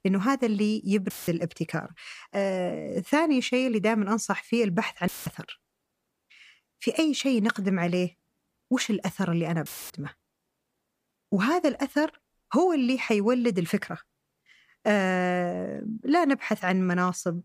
لانه هذا اللي يبرز الابتكار. ثاني شيء اللي دائما انصح فيه البحث الاثر. في اي شيء نقدم عليه وش الاثر اللي انا بقدمه؟ وهذا الاثر هو اللي حيولد الفكره. لا نبحث عن مناصب،